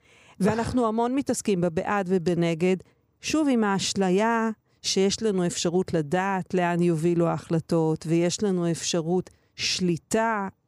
ואנחנו המון מתעסקים בבעד ובנגד, שוב עם האשליה שיש לנו אפשרות לדעת לאן יובילו ההחלטות, ויש לנו אפשרות שליטה